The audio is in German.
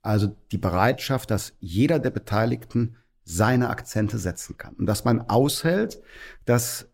Also die Bereitschaft, dass jeder der Beteiligten seine Akzente setzen kann und dass man aushält, dass